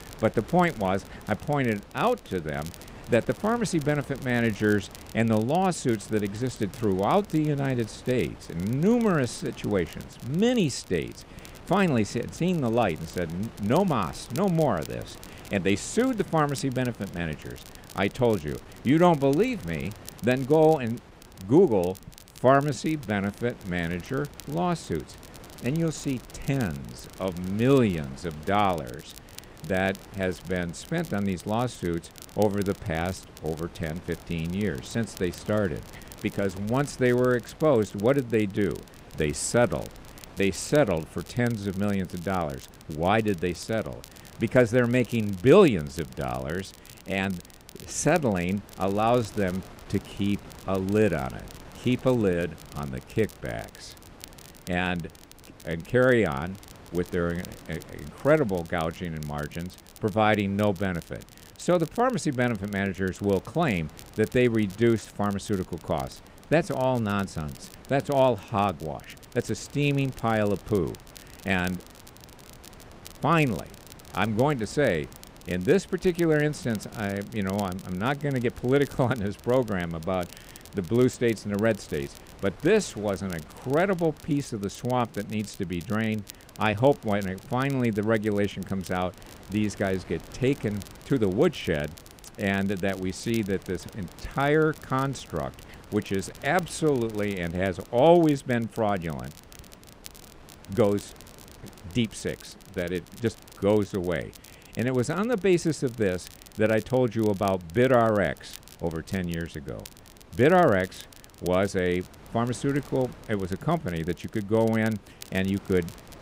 but the point was I pointed out to them. That the pharmacy benefit managers and the lawsuits that existed throughout the United States in numerous situations, many states, finally had seen the light and said, no mas, no more of this. And they sued the pharmacy benefit managers. I told you, you don't believe me? Then go and Google pharmacy benefit manager lawsuits, and you'll see tens of millions of dollars that has been spent on these lawsuits over the past over 10 15 years since they started because once they were exposed what did they do they settled they settled for tens of millions of dollars why did they settle because they're making billions of dollars and settling allows them to keep a lid on it keep a lid on the kickbacks and and carry on with their incredible gouging and margins, providing no benefit. So the pharmacy benefit managers will claim that they reduced pharmaceutical costs. That's all nonsense. That's all hogwash. That's a steaming pile of poo. And finally, I'm going to say in this particular instance, I you know, I'm, I'm not gonna get political on this program about the blue states and the red states, but this was an incredible piece of the swamp that needs to be drained i hope when finally the regulation comes out, these guys get taken to the woodshed and that we see that this entire construct, which is absolutely and has always been fraudulent, goes deep six, that it just goes away. and it was on the basis of this that i told you about bidrx over 10 years ago. bidrx was a pharmaceutical. it was a company that you could go in and you could,